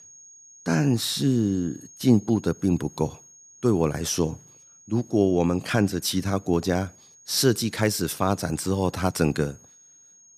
，但是进步的并不够。对我来说，如果我们看着其他国家设计开始发展之后，它整个